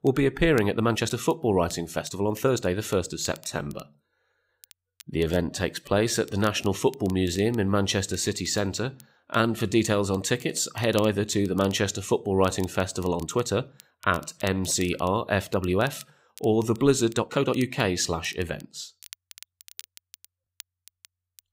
will be appearing at the Manchester Football Writing Festival on Thursday, the 1st of September. The event takes place at the National Football Museum in Manchester City Centre, and for details on tickets, head either to the Manchester Football Writing Festival on Twitter at mcrfwf or the blizzard.co.uk slash events.